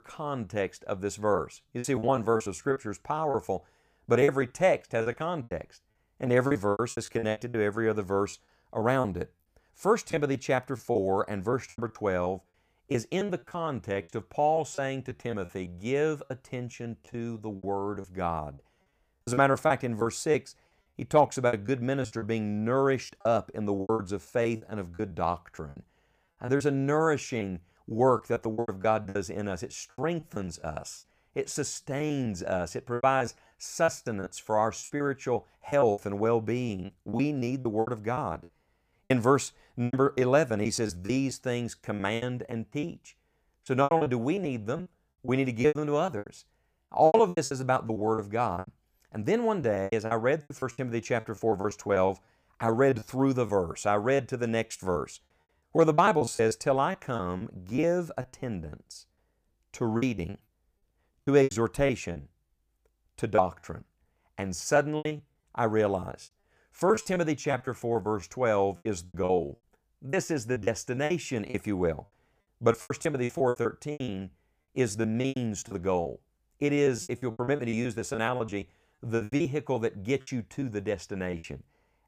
context of this verse you see one verse of scripture is powerful but every text has a context and every verse is connected to every other verse around it 1st timothy chapter 4 and verse number 12 is in the context of paul saying to timothy give attention to the word of god as a matter of fact, in verse 6, he talks about a good minister being nourished up in the words of faith and of good doctrine. Now, there's a nourishing work that the Word of God does in us. It strengthens us. It sustains us. It provides sustenance for our spiritual health and well-being. We need the Word of God. In verse number 11, he says, These things command and teach. So not only do we need them, we need to give them to others. All of this is about the Word of God. And then one day as I read through 1 Timothy chapter 4 verse 12, I read through the verse. I read to the next verse where the Bible says, "Till I come, give attendance to reading, to exhortation, to doctrine." And suddenly I realized, 1 Timothy chapter 4 verse 12 is the goal. This is the destination if you will. But 1 Timothy 4:13 is the means to the goal. It is, if you'll permit me to use this analogy, the vehicle that gets you to the destination.